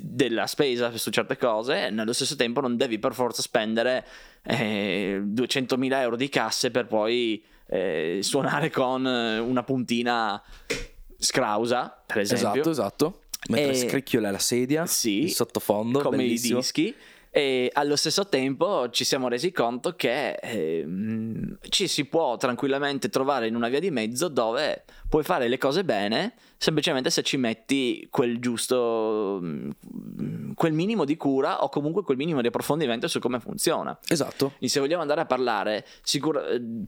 della spesa su certe cose, e nello stesso tempo non devi per forza spendere eh, 200.000 euro di casse per poi suonare con una puntina scrausa, per esempio. Esatto, esatto. Mentre e... scricchiola la sedia, sì, il sottofondo, come bellissimo. i dischi. E allo stesso tempo ci siamo resi conto che eh, ci si può tranquillamente trovare in una via di mezzo dove puoi fare le cose bene semplicemente se ci metti quel giusto quel minimo di cura o comunque quel minimo di approfondimento su come funziona. Esatto. E se vogliamo andare a parlare sicur-